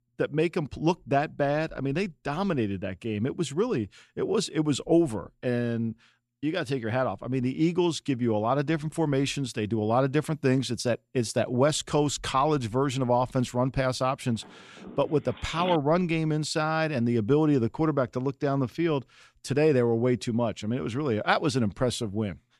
that make them look that bad i mean they dominated that game it was really it was it was over and you got to take your hat off i mean the eagles give you a lot of different formations they do a lot of different things it's that it's that west coast college version of offense run pass options but with the power run game inside and the ability of the quarterback to look down the field today they were way too much i mean it was really that was an impressive win